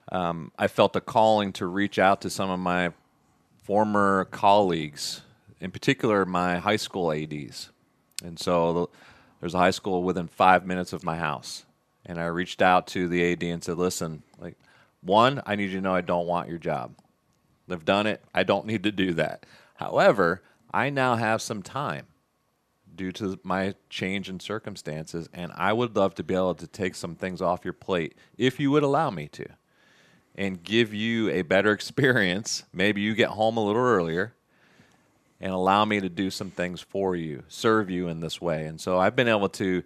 um, I felt a calling to reach out to some of my former colleagues, in particular my high school A.D.s. And so the, there's a high school within five minutes of my house, and I reached out to the A.D. and said, "Listen, like." One, I need you to know I don't want your job. They've done it. I don't need to do that. However, I now have some time due to my change in circumstances, and I would love to be able to take some things off your plate if you would allow me to and give you a better experience. Maybe you get home a little earlier and allow me to do some things for you, serve you in this way. And so I've been able to uh,